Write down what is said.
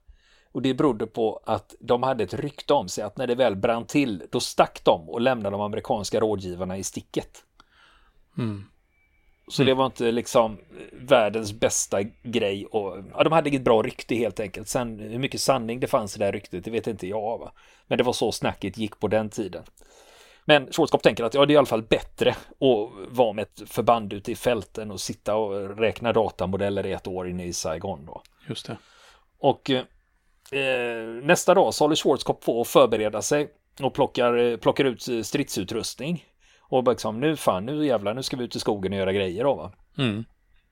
Och det berodde på att de hade ett rykte om sig att när det väl brann till, då stack de och lämnade de amerikanska rådgivarna i sticket. Mm. Så mm. det var inte liksom världens bästa grej. Och, ja, de hade inget bra rykte helt enkelt. Sen, hur mycket sanning det fanns i det här ryktet, det vet inte jag. Va? Men det var så snacket gick på den tiden. Men Schwartzkopf tänker att ja, det är i alla fall bättre att vara med ett förband ute i fälten och sitta och räkna datamodeller i ett år inne i Saigon. Då. Just det. Och eh, nästa dag så håller Schwartzkopf på att förbereda sig och plockar, plockar ut stridsutrustning. Och bara liksom, nu fan, nu jävlar, nu ska vi ut i skogen och göra grejer då va. Mm.